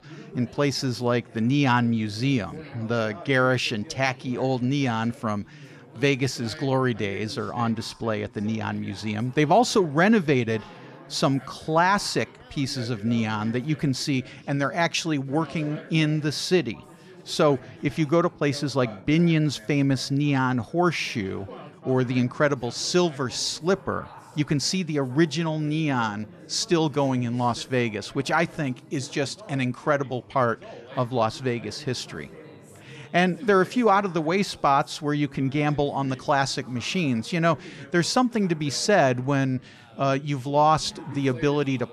in places like the Neon Museum the garish and tacky old neon from Vegas's glory days are on display at the Neon Museum they've also renovated some classic pieces of neon that you can see and they're actually working in the city so if you go to places like Binion's famous neon horseshoe or the incredible silver slipper you can see the original neon still going in Las Vegas, which I think is just an incredible part of Las Vegas history. And there are a few out of the way spots where you can gamble on the classic machines. You know, there's something to be said when uh, you've lost the ability to